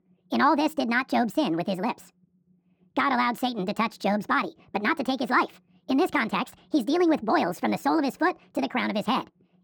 in all this did not job sin with his lips. God allowed satan to touch job's body, but not to take his life. In this context, he's dealing with boils from the sole of his foot to the crown of his head.